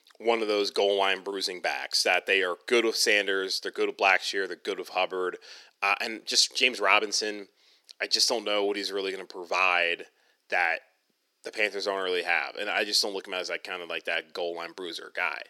one of those goal line bruising backs. That they are good with Sanders, they're good with Blackshear, they're good with Hubbard. Uh, and just james robinson i just don't know what he's really going to provide that the panthers don't really have and i just don't look at him as like kind of like that goal line bruiser guy